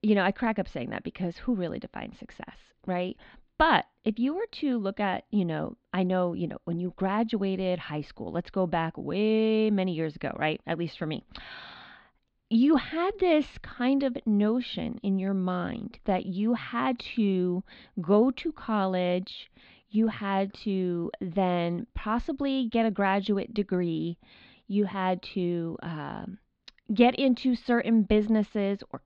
you know, I crack up saying that because who really defines success, right? But if you were to look at, you know, I know, you know, when you graduated high school, let's go back way many years ago, right? At least for me, you had this kind of notion in your mind that you had to go to college. You had to then possibly get a graduate degree. You had to uh, get into certain businesses or